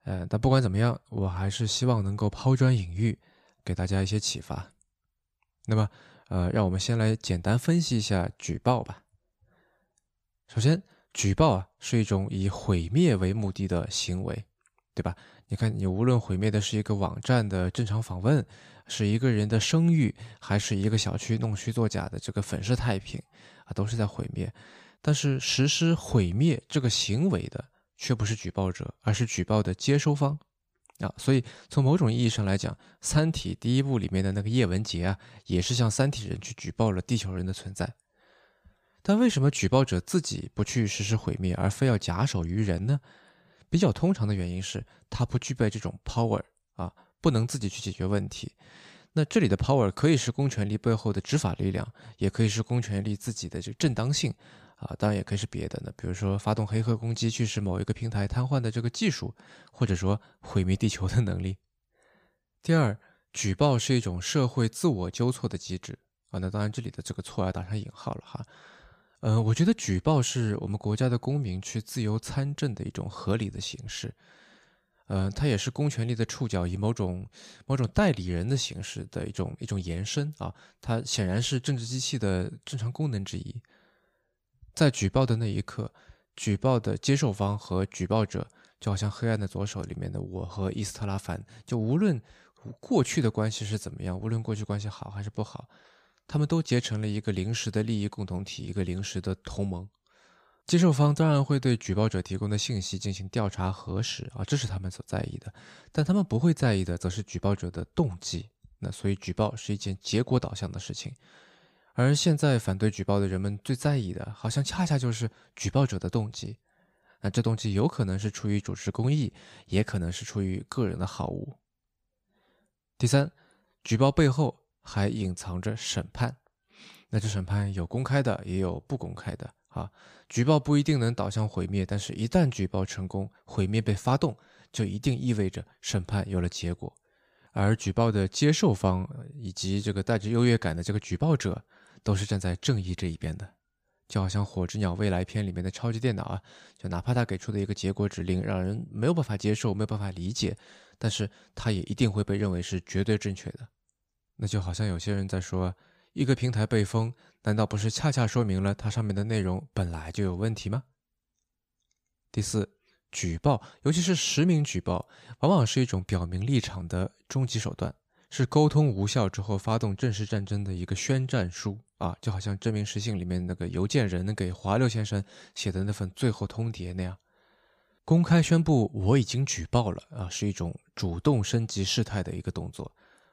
呃，但不管怎么样，我还是希望能够抛砖引玉，给大家一些启发。那么，呃，让我们先来简单分析一下举报吧。首先，举报啊是一种以毁灭为目的的行为，对吧？你看，你无论毁灭的是一个网站的正常访问，是一个人的声誉，还是一个小区弄虚作假的这个粉饰太平啊，都是在毁灭。但是，实施毁灭这个行为的却不是举报者，而是举报的接收方。啊，所以从某种意义上来讲，《三体》第一部里面的那个叶文洁啊，也是向三体人去举报了地球人的存在。但为什么举报者自己不去实施毁灭，而非要假手于人呢？比较通常的原因是，他不具备这种 power 啊，不能自己去解决问题。那这里的 power 可以是公权力背后的执法力量，也可以是公权力自己的这个正当性。啊，当然也可以是别的呢，比如说发动黑客攻击去使某一个平台瘫痪的这个技术，或者说毁灭地球的能力。第二，举报是一种社会自我纠错的机制啊，那当然这里的这个错要打上引号了哈。嗯、呃，我觉得举报是我们国家的公民去自由参政的一种合理的形式。嗯、呃，它也是公权力的触角以某种某种代理人的形式的一种一种延伸啊，它显然是政治机器的正常功能之一。在举报的那一刻，举报的接受方和举报者，就好像《黑暗的左手》里面的我和伊斯特拉凡，就无论过去的关系是怎么样，无论过去关系好还是不好，他们都结成了一个临时的利益共同体，一个临时的同盟。接受方当然会对举报者提供的信息进行调查核实啊，这是他们所在意的。但他们不会在意的，则是举报者的动机。那所以，举报是一件结果导向的事情。而现在反对举报的人们最在意的，好像恰恰就是举报者的动机。那这动机有可能是出于主持公益，也可能是出于个人的好恶。第三，举报背后还隐藏着审判。那这审判有公开的，也有不公开的啊。举报不一定能导向毁灭，但是一旦举报成功，毁灭被发动，就一定意味着审判有了结果。而举报的接受方以及这个带着优越感的这个举报者。都是站在正义这一边的，就好像《火之鸟未来篇》里面的超级电脑啊，就哪怕它给出的一个结果指令让人没有办法接受、没有办法理解，但是它也一定会被认为是绝对正确的。那就好像有些人在说，一个平台被封，难道不是恰恰说明了它上面的内容本来就有问题吗？第四，举报，尤其是实名举报，往往是一种表明立场的终极手段。是沟通无效之后发动正式战争的一个宣战书啊，就好像《证明实信里面那个邮件人能给华六先生写的那份最后通牒那样，公开宣布我已经举报了啊，是一种主动升级事态的一个动作